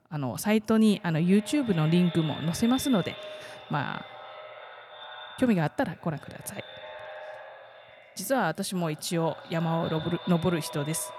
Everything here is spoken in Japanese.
あのサイトにあの YouTube のリンクも載せますのでまあ興味があったらご覧ください実は私も一応山を登る,登る人です